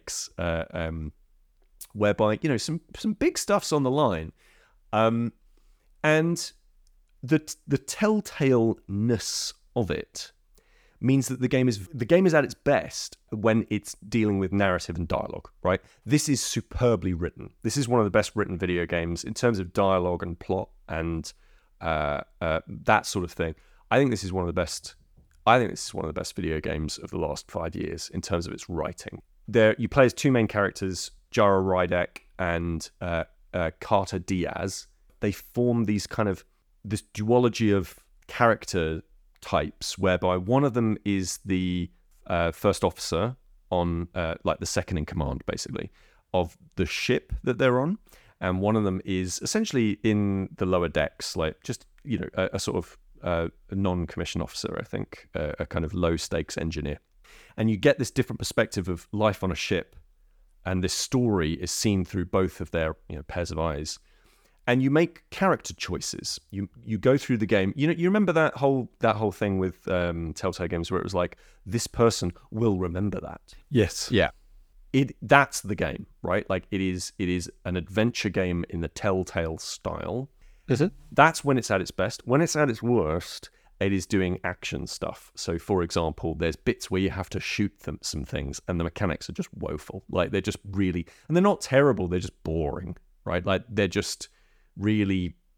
uh, um, whereby you know some some big stuffs on the line um, and the the telltale ness of it Means that the game is the game is at its best when it's dealing with narrative and dialogue, right? This is superbly written. This is one of the best written video games in terms of dialogue and plot and uh, uh, that sort of thing. I think this is one of the best. I think this is one of the best video games of the last five years in terms of its writing. There, you play as two main characters, Jara Rydek and uh, uh, Carter Diaz. They form these kind of this duology of characters types whereby one of them is the uh, first officer on uh, like the second in command basically, of the ship that they're on and one of them is essentially in the lower decks, like just you know a, a sort of uh, a non-commissioned officer, I think, uh, a kind of low stakes engineer. And you get this different perspective of life on a ship and this story is seen through both of their you know, pairs of eyes. And you make character choices. You you go through the game. You know you remember that whole that whole thing with um, Telltale Games, where it was like this person will remember that. Yes. Yeah. It, that's the game, right? Like it is it is an adventure game in the Telltale style. Is it? That's when it's at its best. When it's at its worst, it is doing action stuff. So, for example, there's bits where you have to shoot them some things, and the mechanics are just woeful. Like they're just really and they're not terrible. They're just boring, right? Like they're just really